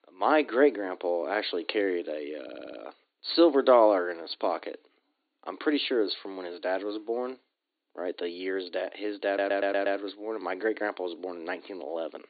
my great grandpa actually carried a uh, silver dollar in his pocket. I'm pretty sure it was from when his dad was born. Right, the years that his dad was born. My great grandpa was born in